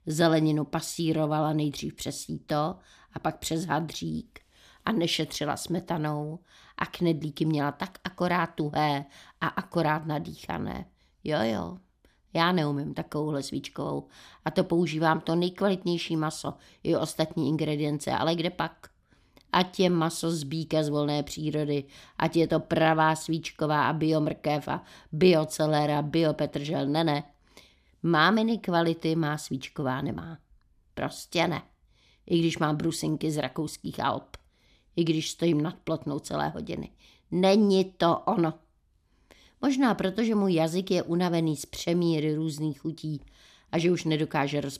Zeleninu pasírovala nejdřív přes síto a pak přes hadřík a nešetřila smetanou a knedlíky měla tak akorát tuhé a akorát nadýchané. Jo, jo, já neumím takovouhle svíčkovou a to používám to nejkvalitnější maso i ostatní ingredience, ale kde pak? Ať je maso z bíka z volné přírody, ať je to pravá svíčková a biomrkev a biocelera, biopetržel, ne, ne. Má miny kvality, má svíčková, nemá. Prostě ne. I když mám brusinky z rakouských Alp. I když stojím nad plotnou celé hodiny. Není to ono. Možná proto, že můj jazyk je unavený z přemíry různých chutí a že už nedokáže